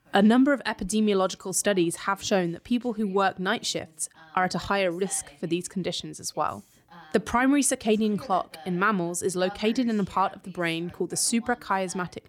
A number of epidemiological studies have shown that people who work night shifts are at a higher risk for these conditions as well. The primary circadian clock in mammals is located in a part of the brain called the suprachiasmatic